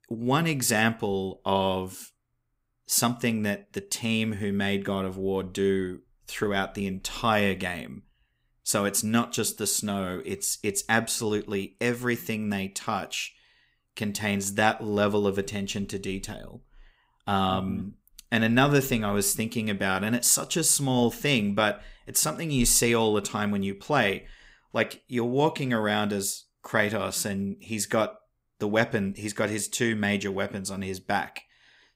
one example of something that the team who made God of War do throughout the entire game. So it's not just the snow, it's it's absolutely everything they touch. Contains that level of attention to detail. Um, and another thing I was thinking about, and it's such a small thing, but it's something you see all the time when you play. Like you're walking around as Kratos, and he's got the weapon, he's got his two major weapons on his back.